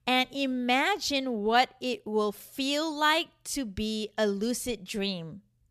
and imagine what it will feel like to be a lucid dream.